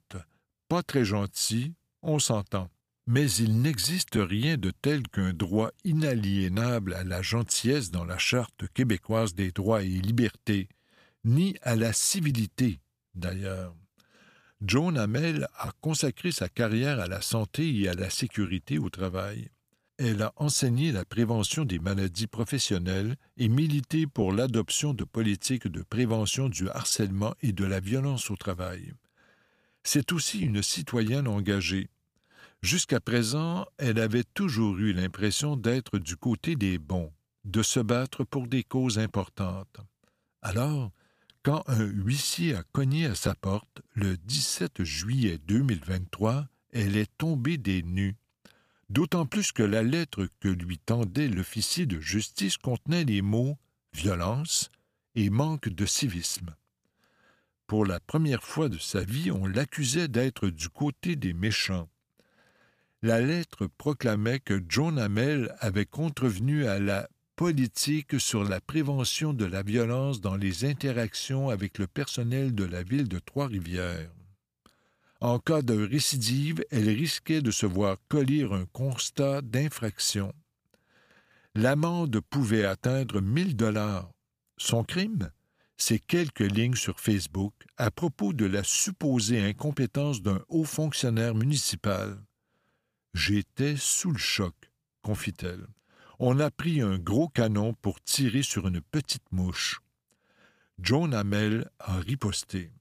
Pas très gentil, on s'entend. Mais il n'existe rien de tel qu'un droit inaliénable à la gentillesse dans la Charte québécoise des droits et libertés, ni à la civilité, d'ailleurs. Joan Hamel a consacré sa carrière à la santé et à la sécurité au travail, elle a enseigné la prévention des maladies professionnelles et milité pour l'adoption de politiques de prévention du harcèlement et de la violence au travail. C'est aussi une citoyenne engagée. Jusqu'à présent, elle avait toujours eu l'impression d'être du côté des bons, de se battre pour des causes importantes. Alors, quand un huissier a cogné à sa porte le 17 juillet 2023, elle est tombée des nues. D'autant plus que la lettre que lui tendait l'officier de justice contenait les mots violence et manque de civisme. Pour la première fois de sa vie, on l'accusait d'être du côté des méchants. La lettre proclamait que John Hamel avait contrevenu à la politique sur la prévention de la violence dans les interactions avec le personnel de la ville de Trois-Rivières. En cas de récidive, elle risquait de se voir coller un constat d'infraction. L'amende pouvait atteindre 1000 dollars. Son crime C'est quelques lignes sur Facebook à propos de la supposée incompétence d'un haut fonctionnaire municipal. J'étais sous le choc, confit-elle. On a pris un gros canon pour tirer sur une petite mouche. John Hamel a riposté.